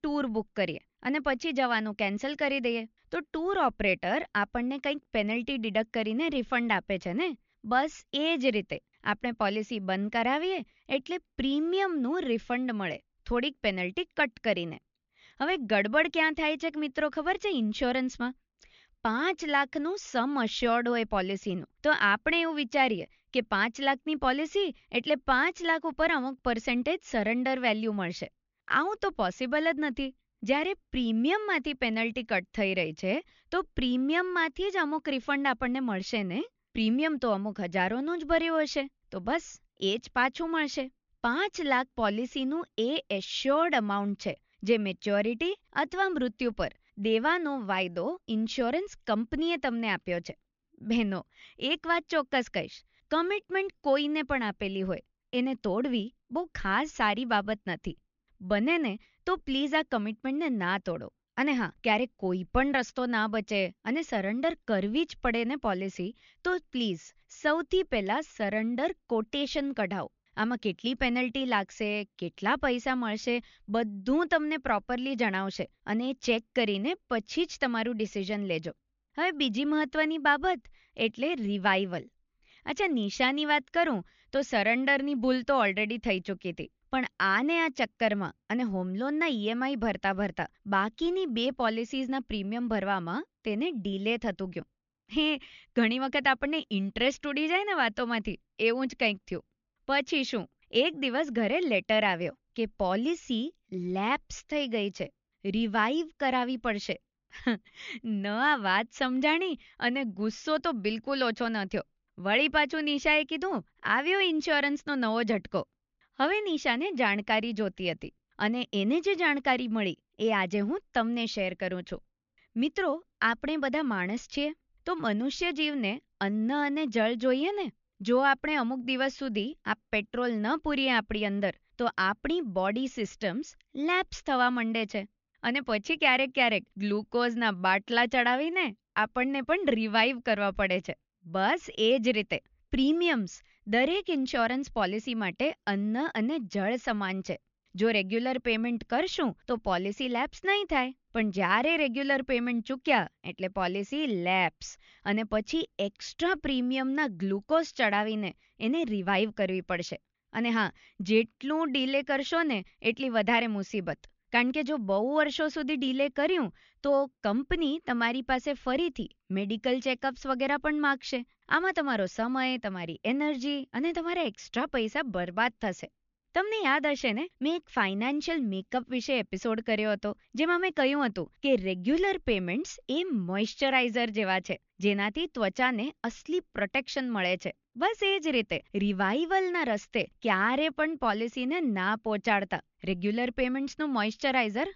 book કરીએ અને પછી જવાનું કેન્સલ કરી દઈએ તો ટૂર ઓપરેટર આપણને કંઈક પેનલ્ટી ડિડક્ટ કરીને રિફંડ આપે છે ને બસ એ જ રીતે આપણે પોલિસી બંધ કરાવીએ એટલે પ્રીમિયમનું રિફંડ મળે થોડીક પેનલ્ટી કટ કરીને હવે ગડબડ ક્યાં થાય છે કે મિત્રો ખબર છે ઇન્શ્યોરન્સમાં પાંચ લાખનું સમ અશ્યોર્ડ હોય પોલિસીનું તો આપણે એવું વિચારીએ કે પાંચ લાખની પોલિસી એટલે પાંચ લાખ ઉપર અમુક પર્સન્ટેજ સરેન્ડર વેલ્યુ મળશે આવું તો પોસિબલ જ નથી જ્યારે પ્રીમિયમમાંથી પેનલ્ટી કટ થઈ રહી છે તો પ્રીમિયમમાંથી જ અમુક રિફંડ આપણને મળશે ને પ્રીમિયમ તો અમુક હજારોનું જ ભર્યું હશે તો બસ એ જ પાછું મળશે પાંચ લાખ પોલિસીનું એ એશ્યોર્ડ અમાઉન્ટ છે જે મેચ્યોરિટી અથવા મૃત્યુ પર દેવાનો વાયદો ઇન્સ્યોરન્સ કંપનીએ તમને આપ્યો છે બહેનો એક વાત ચોક્કસ કહીશ કમિટમેન્ટ કોઈને પણ આપેલી હોય એને તોડવી બહુ ખાસ સારી બાબત નથી બને તો પ્લીઝ આ કમિટમેન્ટને ના તોડો અને હા ક્યારે કોઈ પણ રસ્તો ના બચે અને સરન્ડર કરવી જ પડે ને પોલિસી તો પ્લીઝ સૌથી પહેલાં સરેન્ડર કોટેશન કઢાવો આમાં કેટલી પેનલ્ટી લાગશે કેટલા પૈસા મળશે બધું તમને પ્રોપરલી જણાવશે અને એ ચેક કરીને પછી જ તમારું ડિસિઝન લેજો હવે બીજી મહત્વની બાબત એટલે રિવાઇવલ અચ્છા નિશાની વાત કરું તો સરન્ડરની ભૂલ તો ઓલરેડી થઈ ચૂકી હતી પણ આને આ ચક્કરમાં અને હોમ લોનના ઈએમઆઈ ભરતા ભરતા બાકીની બે પોલિસીઝના પ્રીમિયમ ભરવામાં તેને ડીલે થતું ગયું હે ઘણી વખત આપણને ઇન્ટરેસ્ટ ઉડી જાય ને વાતોમાંથી એવું જ કંઈક થયું પછી શું એક દિવસ ઘરે લેટર આવ્યો કે પોલિસી લેપ્સ થઈ ગઈ છે રિવાઇવ કરાવી પડશે ન આ વાત સમજાણી અને ગુસ્સો તો બિલકુલ ઓછો ન થયો વળી પાછું નિશાએ કીધું આવ્યો ઇન્સ્યોરન્સનો નવો ઝટકો હવે નિશાને જાણકારી જોતી હતી અને એને જે જાણકારી મળી એ આજે હું તમને શેર કરું છું મિત્રો આપણે બધા માણસ છીએ તો મનુષ્યજીવને અન્ન અને જળ જોઈએ ને જો આપણે અમુક દિવસ સુધી આ પેટ્રોલ ન પૂરીએ આપણી અંદર તો આપણી બોડી સિસ્ટમ્સ લેપ્સ થવા માંડે છે અને પછી ક્યારેક ક્યારેક ગ્લુકોઝના બાટલા ચડાવીને આપણને પણ રિવાઈવ કરવા પડે છે બસ એ જ રીતે પ્રીમિયમ્સ દરેક ઇન્સ્યોરન્સ પોલિસી માટે અન્ન અને જળ સમાન છે જો રેગ્યુલર પેમેન્ટ કરશું તો પોલિસી લેપ્સ નહીં થાય પણ જ્યારે રેગ્યુલર પેમેન્ટ ચૂક્યા એટલે પોલિસી લેપ્સ અને પછી એક્સ્ટ્રા પ્રીમિયમના ગ્લુકોઝ ચડાવીને એને રિવાઈવ કરવી પડશે અને હા જેટલું ડીલે કરશો ને એટલી વધારે મુસીબત કારણ કે જો બહુ વર્ષો સુધી ડીલે કર્યું તો કંપની તમારી પાસે ફરીથી મેડિકલ ચેકઅપ્સ વગેરે પણ માગશે આમાં તમારો સમય તમારી એનર્જી અને તમારા એક્સ્ટ્રા પૈસા બરબાદ થશે તમને યાદ હશે ને મેં એક ફાઇનાન્શિયલ મેકઅપ વિશે એપિસોડ કર્યો હતો જેમાં મેં કહ્યું હતું કે રેગ્યુલર પેમેન્ટ્સ એ મોઇશ્ચરાઇઝર જેવા છે જેનાથી ત્વચાને અસલી પ્રોટેક્શન મળે છે બસ એ જ રીતે રિવાઈવલના રસ્તે ક્યારે પણ પોલિસીને ના પહોંચાડતા રેગ્યુલર પેમેન્ટ નું મોચરાઈઝર